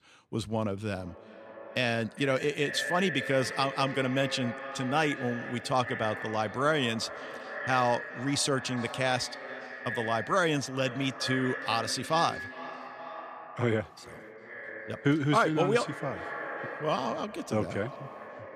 was one of them. And, you know, it, it's funny because I, I'm going to mention tonight when we talk about the librarians how researching the cast of the librarians led me to Odyssey 5. Oh, yeah. So, yep. Who, who's right, in well, Odyssey 5? We well, I'll, I'll get to okay. that. Okay.